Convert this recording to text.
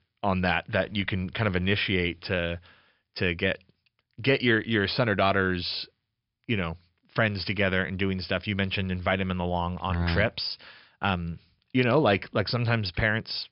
on that, that you can kind of initiate to, to get, get your, your son or daughter's, you know, friends together and doing stuff you mentioned, invite them along in the on right. trips. Um, you know, like, like sometimes parents